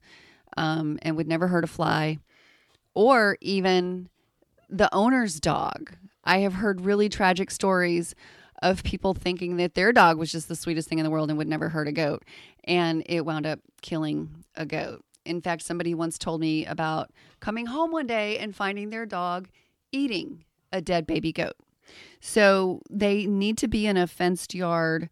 um, and would never hurt a fly, or even the owner's dog. I have heard really tragic stories of people thinking that their dog was just the sweetest thing in the world and would never hurt a goat. And it wound up killing a goat. In fact, somebody once told me about coming home one day and finding their dog eating a dead baby goat. So they need to be in a fenced yard